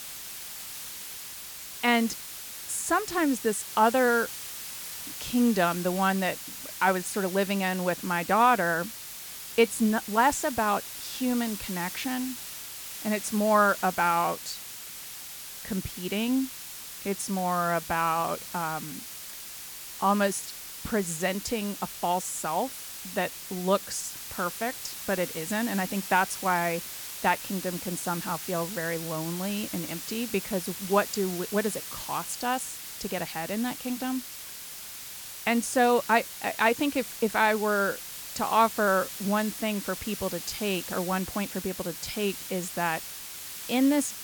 And sometimes this other kingdom, the one that I was sort of living in with my daughter, it's n- less about human connection and it's more about. Competing—it's more about um, almost presenting a false self that looks perfect, but it isn't. And I think that's why that kingdom can somehow feel very lonely and empty. Because what do what does it cost us to get ahead in that kingdom? And so I I think if if I were to offer one thing for people to take or one point for people to take is that in this